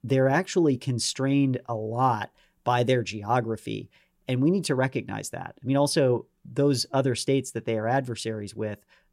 they're actually constrained a lot by their geography. And we need to recognize that. I mean, also, those other states that they are adversaries with,